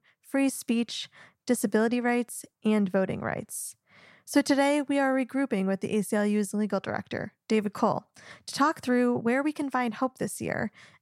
free speech, disability rights, and voting rights. So, today we are regrouping with the ACLU's legal director, David Cole, to talk through where we can find hope this year